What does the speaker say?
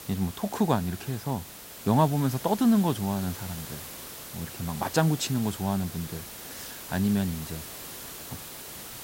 이냥뭐 토크관 이렇게 해서 영화 보면서 떠드는 거 좋아하는 사람들 뭐 이렇게 막 맞장구 치는 거 좋아하는 분들 아니면 이제 막